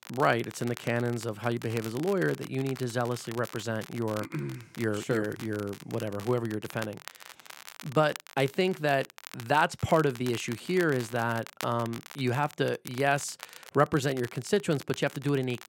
right, it's in the canons of how you behave as a lawyer that you need to zealously represent your your sure. your, your whatever whoever you're defending. But i think that that's part of the issue here is that um, you have to yes represent your constituents but you have to do it in a